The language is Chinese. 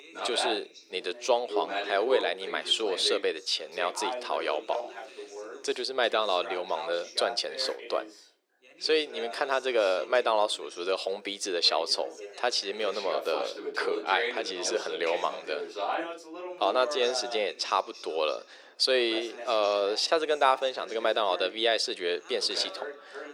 就是你的装潢，还有未来你买所有设备的钱，你要自己掏腰包。这就是麦当劳流氓的赚钱手段。所以你们看他这个麦当劳鼠说的红鼻子的小丑，他其实没有那么的可爱，他其实是很流氓的。好，那今天时间也差不多了，所以呃，下次跟大家分享这个麦当劳的 VI 视觉辨识系统